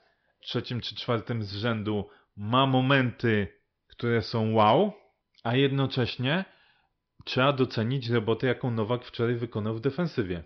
trzecim czy czwartym z rzędu, ma momenty, które są wow, a jednocześnie... Trzeba docenić robotę, jaką Nowak wczoraj wykonał w defensywie.